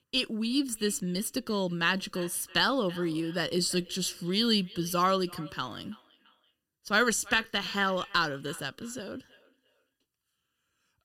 it weaves this mystical magical spell over you that is like just really bizarrely compelling. So I respect the hell out of this episode.